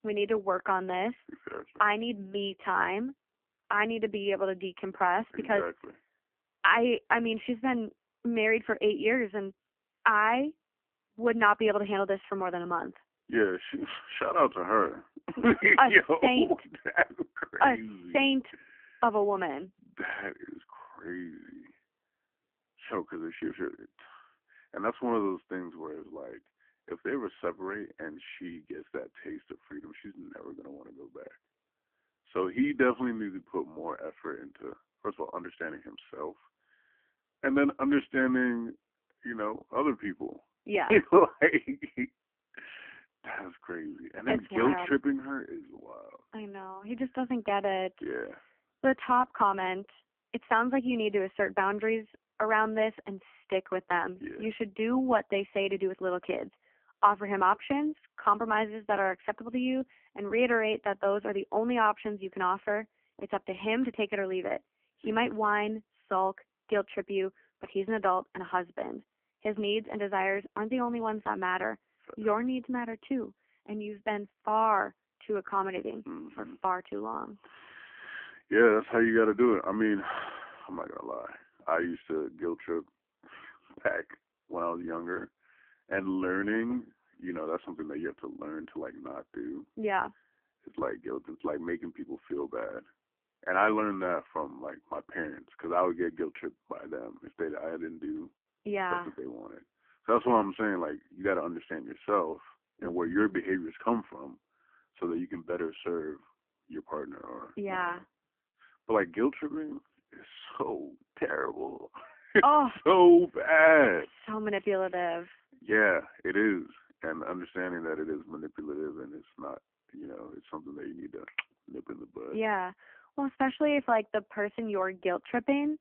We need to work on this. Exactly. I need me time. I need to be able to decompress exactly. because I—I I mean, she's been married for eight years, and I would not be able to handle this for more than a month. Yeah. She, shout out to her. a Yo, saint. A saint of a woman. That is crazy because if she, if she, and that's one of those things where it's like, if they ever separate and she gets that taste of freedom, she's never gonna wanna go back. So he definitely needs to put more effort into, first of all, understanding himself and then understanding, you know, other people. Yeah. like, that's crazy. And then it's guilt wild. tripping her is wild. I know. He just doesn't get it. Yeah. The top comment it sounds like you need to assert boundaries. Around this and stick with them. Yeah. You should do what they say to do with little kids. Offer him options, compromises that are acceptable to you, and reiterate that those are the only options you can offer. It's up to him to take it or leave it. He yeah. might whine, sulk, guilt trip you, but he's an adult and a husband. His needs and desires aren't the only ones that matter. Fact Your is. needs matter too. And you've been far too accommodating mm-hmm. for far too long. Yeah, that's how you got to do it. I mean, I'm not going to lie. I used to guilt trip back when I was younger, and learning—you know—that's something that you have to learn to like not do. Yeah, it's like guilt it's like making people feel bad. And I learned that from like my parents because I would get guilt tripped by them if they I didn't do such yeah. that they wanted. So that's why I'm saying like you got to understand yourself and mm-hmm. where your behaviors come from, so that you can better serve your partner. Or yeah, you know. but like guilt tripping is so terrible. It's oh, so bad. It's so manipulative. Yeah, it is. And understanding that it is manipulative and it's not, you know, it's something that you need to nip in the bud. Yeah. Well, especially if like the person you're guilt tripping